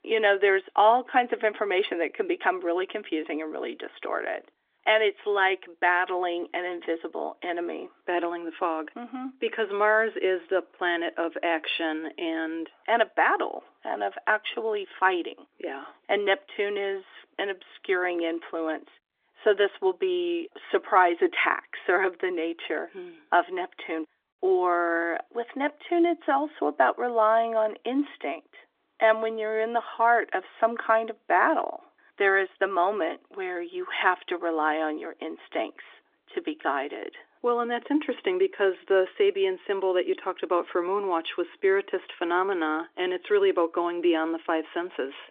you know there's all kinds of information that can become really confusing and really distorted and it's like battling an invisible enemy. Battling the fog. Mm-hmm. Because Mars is the planet of action and. And a battle. And of actually fighting. Yeah. And Neptune is an obscuring influence. So this will be surprise attacks or of the nature mm. of Neptune. Or with Neptune, it's also about relying on instinct. And when you're in the heart of some kind of battle, there is the moment where you have to rely on your instincts to be guided. Well, and that's interesting because the Sabian symbol that you talked about for Moonwatch was Spiritist phenomena, and it's really about going beyond the five senses.